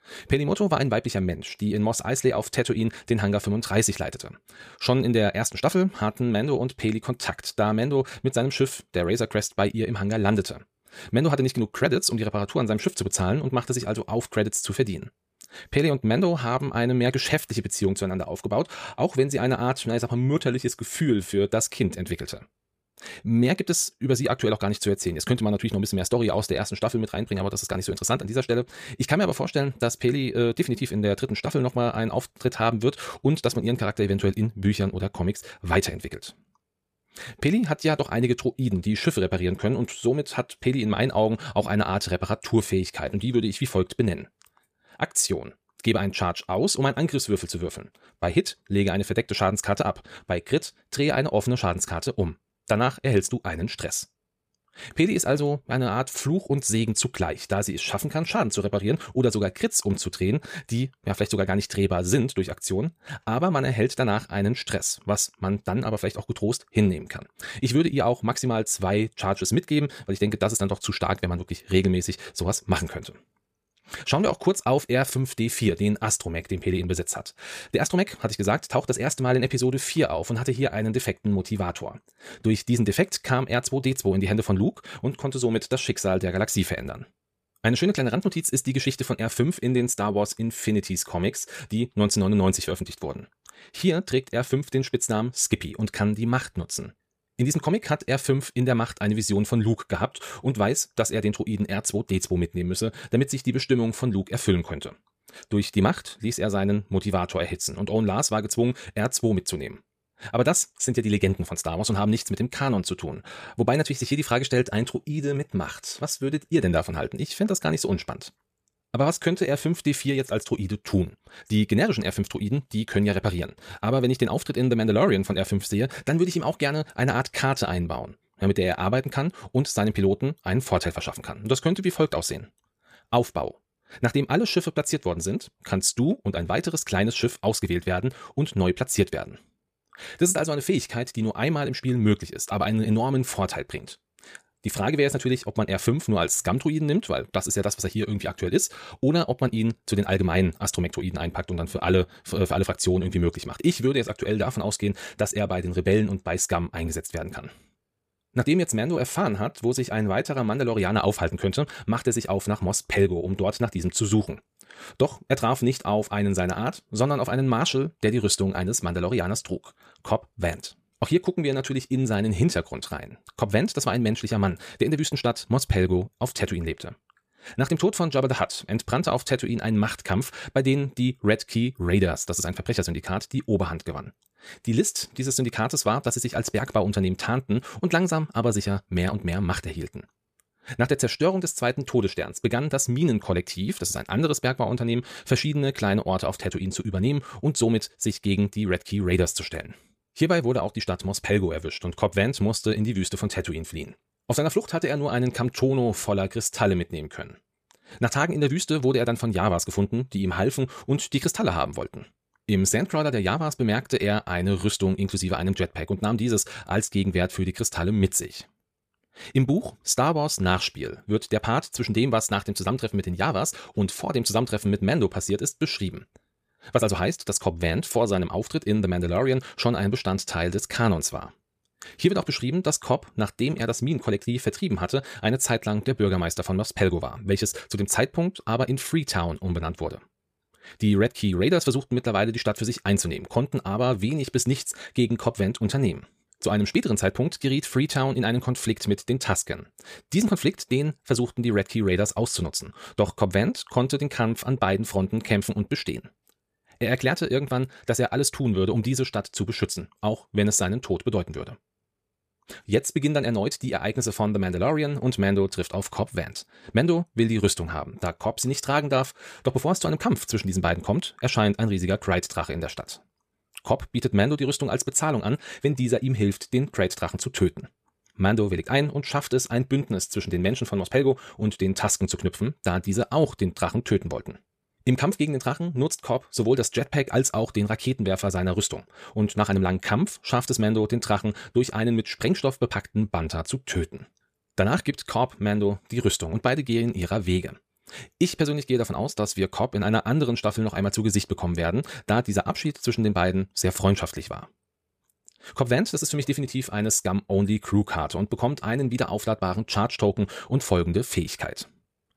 Pelimoto war ein weiblicher Mensch, die in Moss Eisley auf Tatooine den Hangar 35 leitete. Schon in der ersten Staffel hatten Mando und Peli Kontakt, da Mando mit seinem Schiff der Razorcrest bei ihr im Hangar landete. Mando hatte nicht genug Credits, um die Reparatur an seinem Schiff zu bezahlen, und machte sich also auf, Credits zu verdienen. Pele und Mando haben eine mehr geschäftliche Beziehung zueinander aufgebaut, auch wenn sie eine Art, na, ich sag mal, mütterliches Gefühl für das Kind entwickelte. Mehr gibt es über sie aktuell auch gar nicht zu erzählen. Jetzt könnte man natürlich noch ein bisschen mehr Story aus der ersten Staffel mit reinbringen, aber das ist gar nicht so interessant an dieser Stelle. Ich kann mir aber vorstellen, dass Peli äh, definitiv in der dritten Staffel nochmal einen Auftritt haben wird und dass man ihren Charakter eventuell in Büchern oder Comics weiterentwickelt. Peli hat ja doch einige Droiden, die Schiffe reparieren können und somit hat Peli in meinen Augen auch eine Art Reparaturfähigkeit und die würde ich wie folgt benennen. Aktion gebe ein Charge aus, um einen Angriffswürfel zu würfeln. Bei Hit lege eine verdeckte Schadenskarte ab, bei Crit drehe eine offene Schadenskarte um. Danach erhältst du einen Stress. Peli ist also eine Art Fluch und Segen zugleich, da sie es schaffen kann, Schaden zu reparieren oder sogar Crits umzudrehen, die ja vielleicht sogar gar nicht drehbar sind durch Aktionen. Aber man erhält danach einen Stress, was man dann aber vielleicht auch getrost hinnehmen kann. Ich würde ihr auch maximal zwei Charges mitgeben, weil ich denke, das ist dann doch zu stark, wenn man wirklich regelmäßig sowas machen könnte. Schauen wir auch kurz auf R5D4, den Astromec, den Pele in Besitz hat. Der Astromec, hatte ich gesagt, taucht das erste Mal in Episode 4 auf und hatte hier einen defekten Motivator. Durch diesen Defekt kam R2D2 in die Hände von Luke und konnte somit das Schicksal der Galaxie verändern. Eine schöne kleine Randnotiz ist die Geschichte von R5 in den Star Wars Infinities Comics, die 1999 veröffentlicht wurden. Hier trägt R5 den Spitznamen Skippy und kann die Macht nutzen. In diesem Comic hat R5 in der Macht eine Vision von Luke gehabt und weiß, dass er den Droiden R2D2 mitnehmen müsse, damit sich die Bestimmung von Luke erfüllen könnte. Durch die Macht ließ er seinen Motivator erhitzen und Owen Lars war gezwungen, R2 mitzunehmen. Aber das sind ja die Legenden von Star Wars und haben nichts mit dem Kanon zu tun. Wobei natürlich sich hier die Frage stellt, ein Druide mit Macht. Was würdet ihr denn davon halten? Ich fänd das gar nicht so unspannend. Aber was könnte R5D4 jetzt als Druide tun? Die generischen R5 Droiden, die können ja reparieren. Aber wenn ich den Auftritt in The Mandalorian von R5 sehe, dann würde ich ihm auch gerne eine Art Karte einbauen, mit der er arbeiten kann und seinem Piloten einen Vorteil verschaffen kann. Das könnte wie folgt aussehen. Aufbau. Nachdem alle Schiffe platziert worden sind, kannst du und ein weiteres kleines Schiff ausgewählt werden und neu platziert werden. Das ist also eine Fähigkeit, die nur einmal im Spiel möglich ist, aber einen enormen Vorteil bringt. Die Frage wäre jetzt natürlich, ob man R5 nur als Scam-Druiden nimmt, weil das ist ja das, was er hier irgendwie aktuell ist, oder ob man ihn zu den allgemeinen Astromektroiden einpackt und dann für alle, für alle Fraktionen irgendwie möglich macht. Ich würde jetzt aktuell davon ausgehen, dass er bei den Rebellen und bei Scum eingesetzt werden kann. Nachdem jetzt Mando erfahren hat, wo sich ein weiterer Mandalorianer aufhalten könnte, macht er sich auf nach Mos Pelgo, um dort nach diesem zu suchen. Doch er traf nicht auf einen seiner Art, sondern auf einen Marshal, der die Rüstung eines Mandalorianers trug. Cobb Vant. Auch hier gucken wir natürlich in seinen Hintergrund rein. Cobb Vant, das war ein menschlicher Mann, der in der Wüstenstadt Mos Pelgo auf Tatooine lebte. Nach dem Tod von Jabba the Hutt entbrannte auf Tatooine ein Machtkampf, bei dem die Red Key Raiders, das ist ein Verbrechersyndikat, die Oberhand gewann. Die List dieses Syndikates war, dass sie sich als Bergbauunternehmen tarnten und langsam aber sicher mehr und mehr Macht erhielten. Nach der Zerstörung des zweiten Todessterns begann das Minenkollektiv, das ist ein anderes Bergbauunternehmen, verschiedene kleine Orte auf Tetuin zu übernehmen und somit sich gegen die Red Key Raiders zu stellen. Hierbei wurde auch die Stadt Mospelgo erwischt und Cobb Vant musste in die Wüste von Tetuin fliehen. Auf seiner Flucht hatte er nur einen Kantono voller Kristalle mitnehmen können. Nach Tagen in der Wüste wurde er dann von Javas gefunden, die ihm halfen und die Kristalle haben wollten. Im Sandcrawler der Javas bemerkte er eine Rüstung inklusive einem Jetpack und nahm dieses als Gegenwert für die Kristalle mit sich. Im Buch Star Wars Nachspiel wird der Part zwischen dem, was nach dem Zusammentreffen mit den Javas und vor dem Zusammentreffen mit Mando passiert ist, beschrieben. Was also heißt, dass Cobb Vant vor seinem Auftritt in The Mandalorian schon ein Bestandteil des Kanons war. Hier wird auch beschrieben, dass Cobb, nachdem er das Kollektiv vertrieben hatte, eine Zeit lang der Bürgermeister von Mos Pelgo war, welches zu dem Zeitpunkt aber in Freetown umbenannt wurde. Die Red Key Raiders versuchten mittlerweile die Stadt für sich einzunehmen, konnten aber wenig bis nichts gegen Cobbvent unternehmen. Zu einem späteren Zeitpunkt geriet Freetown in einen Konflikt mit den Tusken. Diesen Konflikt, den versuchten die Red Key Raiders auszunutzen. Doch Cobbvent konnte den Kampf an beiden Fronten kämpfen und bestehen. Er erklärte irgendwann, dass er alles tun würde, um diese Stadt zu beschützen. Auch wenn es seinen Tod bedeuten würde. Jetzt beginnen dann erneut die Ereignisse von The Mandalorian und Mando trifft auf Cobb Vant. Mando will die Rüstung haben, da Cobb sie nicht tragen darf. Doch bevor es zu einem Kampf zwischen diesen beiden kommt, erscheint ein riesiger Crite Drache in der Stadt. Cobb bietet Mando die Rüstung als Bezahlung an, wenn dieser ihm hilft, den Crate Drachen zu töten. Mando willigt ein und schafft es, ein Bündnis zwischen den Menschen von Mospelgo und den Tasken zu knüpfen, da diese auch den Drachen töten wollten. Im Kampf gegen den Drachen nutzt Korb sowohl das Jetpack als auch den Raketenwerfer seiner Rüstung, und nach einem langen Kampf schafft es Mando, den Drachen durch einen mit Sprengstoff bepackten Banter zu töten. Danach gibt Cobb Mando die Rüstung und beide gehen ihrer Wege. Ich persönlich gehe davon aus, dass wir Cobb in einer anderen Staffel noch einmal zu Gesicht bekommen werden, da dieser Abschied zwischen den beiden sehr freundschaftlich war. Cobb Wendt, das ist für mich definitiv eine Scum-Only Crew-Karte und bekommt einen wiederaufladbaren Charge-Token und folgende Fähigkeit.